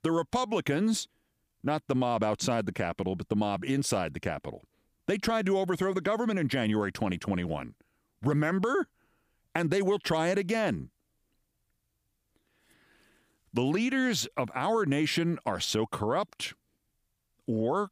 The Republicans, not the mob outside the Capitol, but the mob inside the Capitol, they tried to overthrow the government in January 2021. Remember? And they will try it again. The leaders of our nation are so corrupt or